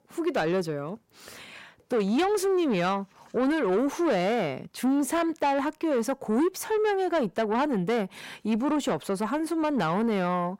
후기도 알려줘요 또 이영숙님이요 오늘 오후에 (중3) 딸 학교에서 고입 설명회가 있다고 하는데 입을 옷이 없어서 한숨만 나오네요